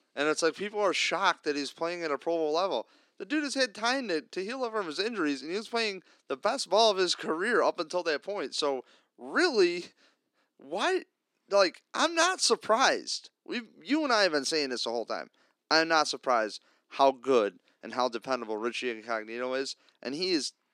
And it's like, people are shocked that he's playing at a pro Bowl level. The dude has had time to, to heal up from his injuries, and he was playing the best ball of his career up until that point. So, really, why. Like I'm not surprised. We, you and I have been saying this the whole time. I'm not surprised how good and how dependable Richie Incognito is, and he is